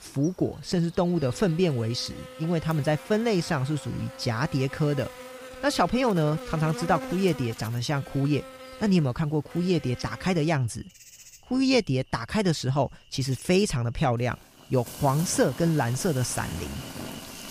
腐果，甚至动物的粪便为食，因为它们在分类上是属于蛱蝶科的。那小朋友呢，常常知道枯叶蝶长得像枯叶，那你有没有看过枯叶蝶打开的样子？枯叶蝶打开的时候，其实非常的漂亮，有黄色跟蓝色的闪灵